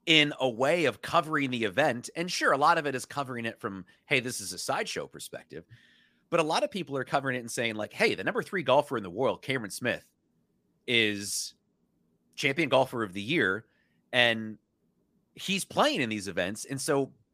in a way of covering the event, and sure, a lot of it is covering it from, hey, this is a sideshow perspective, but a lot of people are covering it and saying, like, hey, the number three golfer in the world, Cameron Smith, is champion golfer of the year, and he's playing in these events. And so,